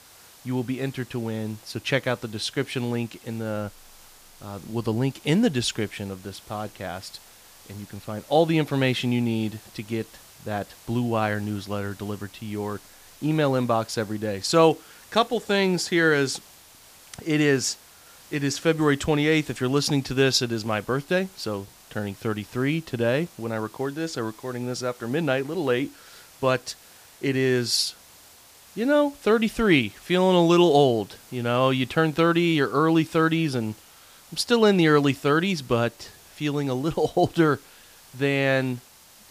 you will be entered to win. So check out the description link in the uh with the link in the description of this podcast and you can find all the information you need to get that Blue Wire newsletter delivered to your email inbox every day. So a couple things here is it is it is February 28th. If you're listening to this, it is my birthday. So, turning 33 today when I record this, I'm recording this after midnight, a little late, but it is you know, 33, feeling a little old, you know. You turn 30, your early 30s and I'm still in the early 30s, but feeling a little older than